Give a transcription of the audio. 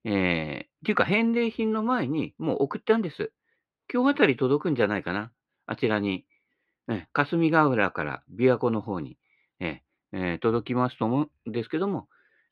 っていうか返礼品の前にもう送ったんです。今日あたり届くんじゃないかな。あちらにえ、霞ヶ浦から琵琶湖の方にえ、えー、届きますと思うんですけども